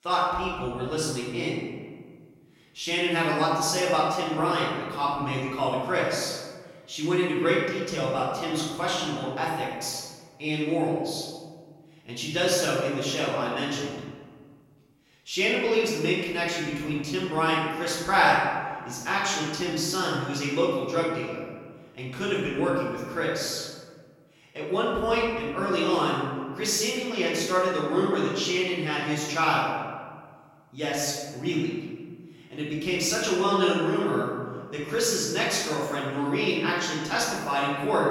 thought people were listening in. Shannon had a lot to say about Tim Bryant, the cop who made the call to Chris. She went into great detail about Tim's questionable ethics and morals, and she does so in the show I mentioned. Shannon believes the main connection between Tim Bryant and Chris Pratt is actually Tim's son who is a local drug dealer, and could have been working with Chris. At one point and early on, Chris seemingly had started the rumor that Shannon had his child. Yes, really. And it became such a well known rumor that Chris's next girlfriend, Noreen, actually testified in court